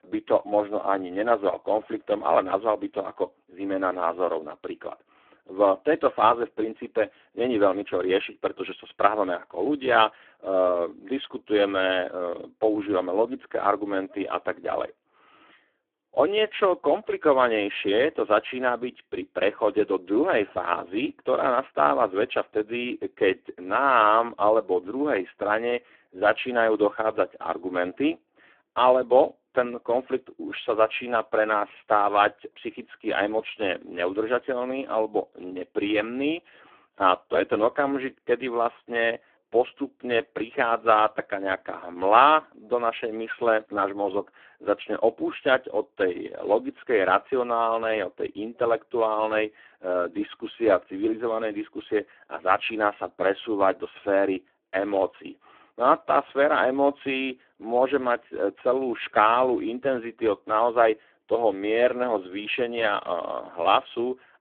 by to možno ani nenazval konfliktom, ale nazval by to ako výmena názorov napríklad. V tejto fáze v princípe není veľmi čo riešiť, pretože sa správame ako ľudia, e, diskutujeme, e, používame logické argumenty a tak ďalej. O niečo komplikovanejšie to začína byť pri prechode do druhej fázy, ktorá nastáva zväčša vtedy, keď nám alebo druhej strane začínajú dochádzať argumenty, alebo ten konflikt už sa začína pre nás stávať psychicky aj močne neudržateľný alebo nepríjemný. A to je ten okamžik, kedy vlastne postupne prichádza taká nejaká hmla do našej mysle, náš mozog začne opúšťať od tej logickej, racionálnej, od tej intelektuálnej eh, diskusie a civilizovanej diskusie a začína sa presúvať do sféry emócií. No a tá sféra emócií môže mať celú škálu intenzity od naozaj toho mierneho zvýšenia eh, hlasu